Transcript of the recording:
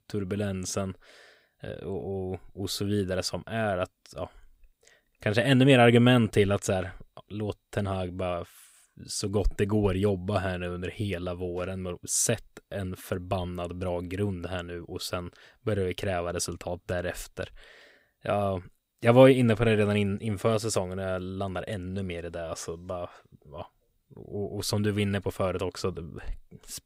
turbulensen och och, och så vidare som är att ja, kanske ännu mer argument till att så här låten här bara så gott det går att jobba här nu under hela våren med sett en förbannad bra grund här nu och sen börjar vi kräva resultat därefter Ja, jag var ju inne på det redan in, inför säsongen och jag landar ännu mer i det alltså bara, ja. och, och som du var inne på förut också